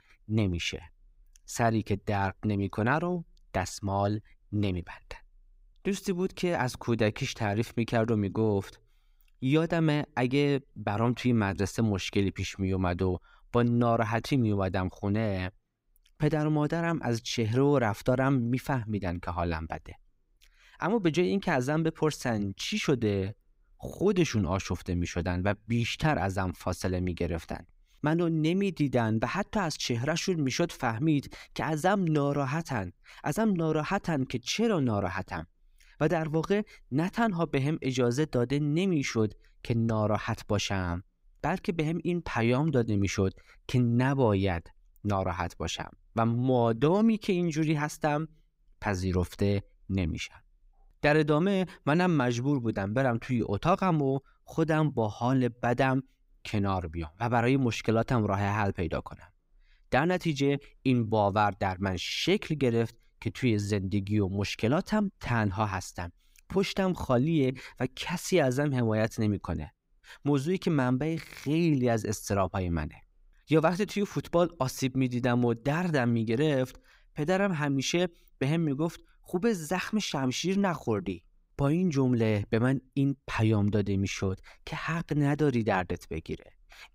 نمیشه سری که درد نمیکنه رو دستمال نمیبنده دوستی بود که از کودکیش تعریف میکرد و میگفت یادم اگه برام توی مدرسه مشکلی پیش می اومد و با ناراحتی می اومدم خونه پدر و مادرم از چهره و رفتارم میفهمیدن که حالم بده اما به جای اینکه ازم بپرسن چی شده خودشون آشفته می شدن و بیشتر ازم فاصله می گرفتن منو نمی دیدن و حتی از چهرهشون میشد فهمید که ازم ناراحتن ازم ناراحتن که چرا ناراحتم و در واقع نه تنها به هم اجازه داده نمیشد که ناراحت باشم بلکه به هم این پیام داده میشد که نباید ناراحت باشم و مادامی که اینجوری هستم پذیرفته نمیشد در ادامه منم مجبور بودم برم توی اتاقم و خودم با حال بدم کنار بیام و برای مشکلاتم راه حل پیدا کنم در نتیجه این باور در من شکل گرفت که توی زندگی و مشکلاتم تنها هستم پشتم خالیه و کسی ازم حمایت نمیکنه. موضوعی که منبع خیلی از استراب منه یا وقتی توی فوتبال آسیب می دیدم و دردم می گرفت پدرم همیشه به هم می گفت خوب زخم شمشیر نخوردی با این جمله به من این پیام داده میشد که حق نداری دردت بگیره